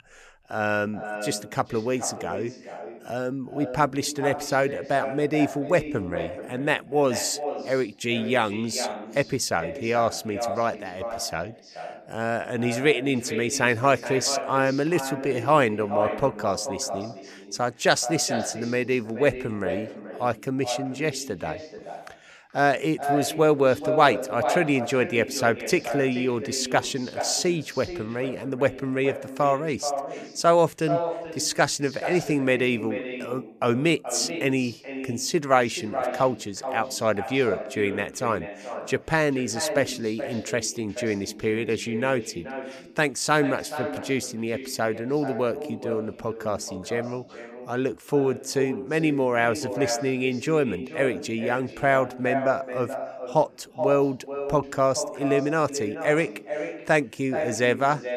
um, just a couple of weeks ago, um, we published an episode about medieval weaponry, and that was Eric G. Young's episode he asked me to write that episode uh, and he's written in to me saying hi chris i am a little bit behind on my podcast listening so i just listened to the medieval weaponry i commissioned yesterday uh, it was well worth the wait i truly enjoyed the episode particularly your discussion of siege weaponry and the weaponry of the far east so often discussion of anything medieval o- omits any consideration of cultures outside of Europe during that time. Japan is especially interesting during this period, as you noted. Thanks so much for producing the episode and all the work you do on the podcast in general. I look forward to many more hours of listening enjoyment. Eric G. Young, proud member of Hot World Podcast Illuminati. Eric, thank you as ever. Uh,